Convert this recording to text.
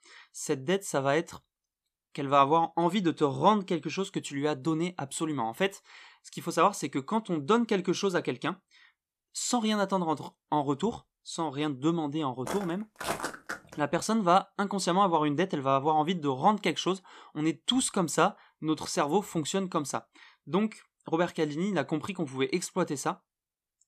cette dette, ça va être qu'elle va avoir envie de te rendre quelque chose que tu lui as donné absolument. En fait, ce qu'il faut savoir, c'est que quand on donne quelque chose à quelqu'un, sans rien attendre en retour, sans rien demander en retour même, la personne va inconsciemment avoir une dette, elle va avoir envie de rendre quelque chose. On est tous comme ça, notre cerveau fonctionne comme ça. Donc Robert Calini il a compris qu'on pouvait exploiter ça,